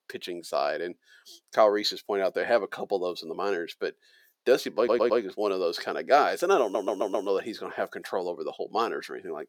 pitching side and Kyle Reese has pointed out they have a couple of those in the minors but Dusty Blake is one of those kind of guys and I don't know that he's going to have control over the whole minors or anything